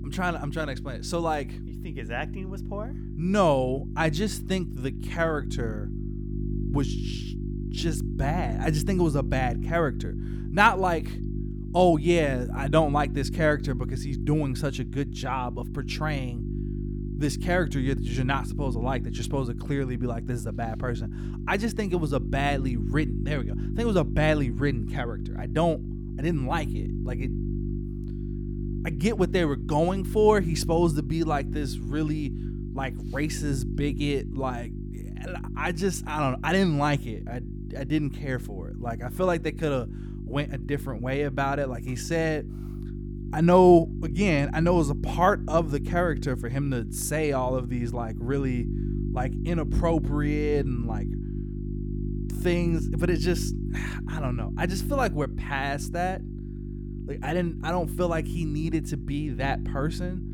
I'm trying. To, I'm trying to explain it. So, like, you think his acting was poor? No, I just think the character was j- just bad. I just think it was a bad character. Not like, oh yeah, I don't like this character because he's doing such a good job of portraying this character that you're, you're not supposed to like. That you're supposed to clearly be like, this is a bad person. I just think it was a badly written. There we go. I think it was a badly written character. I don't. I didn't like it. Like it. I get what they were going for. He's supposed to be, like, this really, like, racist bigot. Like, I just, I don't know. I didn't like it. I, I didn't care for it. Like, I feel like they could have went a different way about it. Like he said, I know, again, I know it was a part of the character for him to say all of these, like, really, like, inappropriate and, like, things. But it's just, I don't know. I just feel like we're past that. Like, I didn't, I don't feel like he needed to be that person.